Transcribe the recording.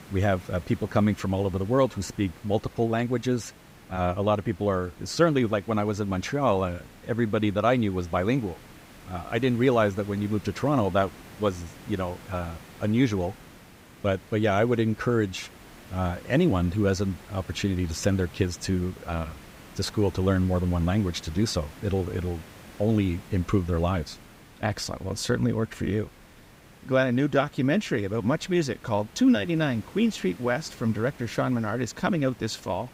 we have uh, people coming from all over the world who speak multiple languages. Uh, a lot of people are certainly like when I was in Montreal, uh, everybody that I knew was bilingual. Uh, I didn't realize that when you moved to Toronto, that was you know uh, unusual, but but yeah, I would encourage. Uh, anyone who has an opportunity to send their kids to, uh, to school, to learn more than one language to do so it'll, it'll only improve their lives. Excellent. Well, it certainly worked for you. Glad a new documentary about much music called 299 Queen Street West from director Sean Menard is coming out this fall.